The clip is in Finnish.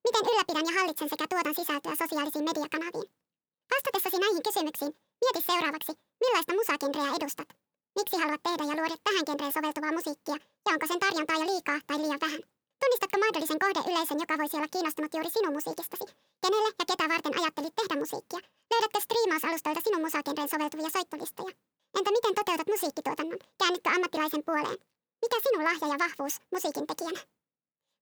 Miten ylläpidän ja hallitsen sekä tuotan sisältöä sosiaalisiin mediakanaviin? Vastatessasi näihin kysymyksiin, mieti seuraavaksi, millaista musakentreä edustat? Miksi haluat tehdä ja luoda tähän kenreen soveltuvaa musiikkia, ja onko sen tarjontaa jo liikaa tai liian vähän? Tunnistatko mahdollisen kohdeyleisön, joka voisi olla kiinnostunut juuri sinun musiikistasi? Kenelle ja ketä varten ajattelit tehdä musiikkia? Löydätkö striimausalustoilta sinun musakenreen soveltuvia soittolistoja? Entä miten toteutat musiikkituotannon? Käännytkö ammattilaisen puoleen? Mikä sinun lahja ja vahvuus musiikin tekijänä?